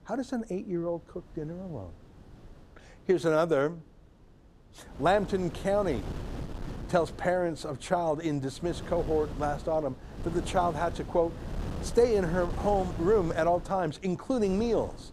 How does an eight year old cook dinner alone? Here's another. Lambton County tells parents of child in dismissed cohort last autumn that the child had to, quote, "stay in her home room at all times, including meals."